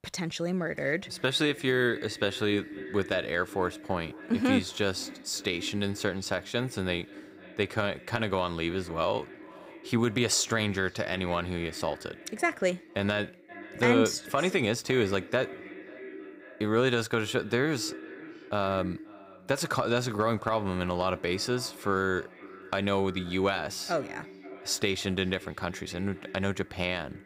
potentially murdered. Especially if you're especially with that Air Force point, mm-hmm. if he's just stationed in certain sections and they they kind of go on leave as well, he would be a stranger to anyone who he assaulted. Exactly. And that the and funny thing is too is like that it really does go to show there's um that's a that's a growing problem in a lot of bases for I know the US. Oh yeah. Stationed in different countries and I, I know Japan